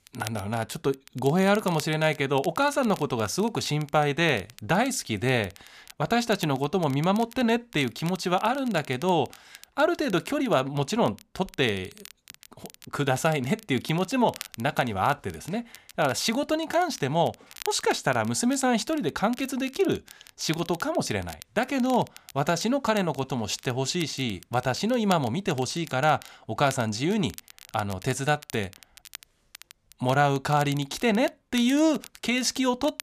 なんだろうな、ちょっと語弊あるかもしれないけど、お母さんのことがすごく心配で、大好きで、私たちのことも見守ってねっていう気持ちはあるんだけど、ある程度距離はもちろん取ってくださいねっていう気持ちも中にはあってですね。だから仕事に関しても、もしかしたら娘さん一人で完結できる仕事かもしれない。だけど、私の彼のことも知ってほしいし、私の今も見てほしいから、お母さん自由に手伝って、もらう代わりに来てねっていう形式をとっ